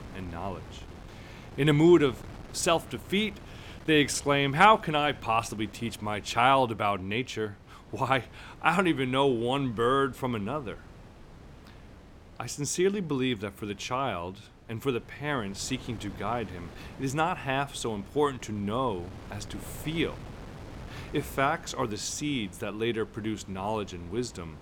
and knowledge. In a mood of self defeat! they exclaim, how can i possibly teach my child about nature? why, i don't even know one bird from another! i sincerely believe that for the child, and for the parent seeking to guide him, it is not half so important to know as to feel. if facts are the seeds that later produce knowledge and wisdom,